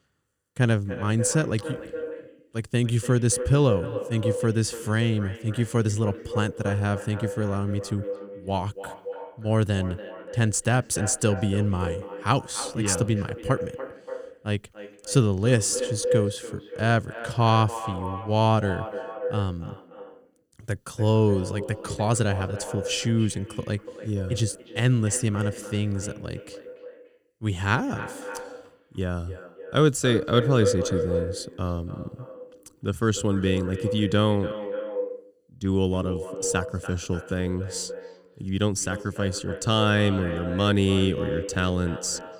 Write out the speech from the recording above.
kind of mindset like you like thank you for this pillow thank you for this frame thank you for this little plant that i have thank you for allowing me to walk more than 10 steps and still be in my house like yeah. still be in my apartment like so the list just goes forever coffee water um the clothes, like, the closet I have that's full of shoes and clothes. Like, yeah. it's just endless, the amount of things that, like, we have. Yeah. I would say, I would probably say two things. Um The first one being, like, if you don't do a lot of sacrificial things, if you don't sacrifice your time or your money or your talents,